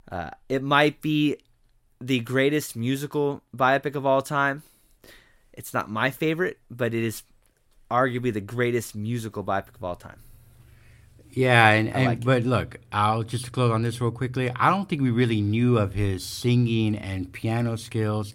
it might be the greatest musical biopic of all time it's not my favorite but it is arguably the greatest musical biopic of all time yeah, and, and like but him. look, I'll just close on this real quickly. I don't think we really knew of his singing and piano skills